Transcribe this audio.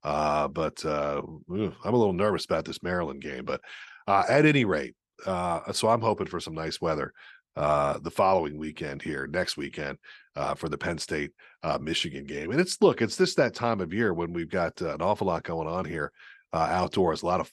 Uh, but uh, I'm a little nervous about this Maryland game, but uh, at any rate, uh, so I'm hoping for some nice weather. The following weekend here, next weekend uh, for the Penn State uh, Michigan game, and it's look it's just that time of year when we've got uh, an awful lot going on here uh, outdoors. A lot of